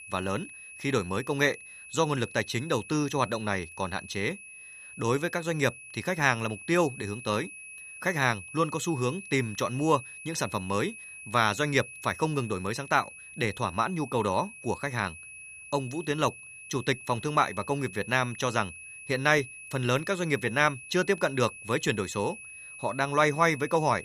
và lớn khi đổi mới công nghệ do nguồn lực tài chính đầu tư cho hoạt động này còn hạn chế. Đối với các doanh nghiệp thì khách hàng là mục tiêu để hướng tới. Khách hàng luôn có xu hướng tìm chọn mua những sản phẩm mới và doanh nghiệp phải không ngừng đổi mới sáng tạo để thỏa mãn nhu cầu đó của khách hàng. Ông Vũ Tiến Lộc Chủ tịch Phòng Thương mại và Công nghiệp Việt Nam cho rằng, hiện nay, phần lớn các doanh nghiệp Việt Nam chưa tiếp cận được với chuyển đổi số. Họ đang loay hoay với câu hỏi